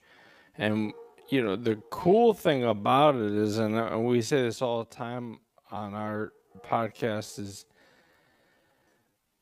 And, you know, the cool thing about it is, and we say this all the time on our podcast, is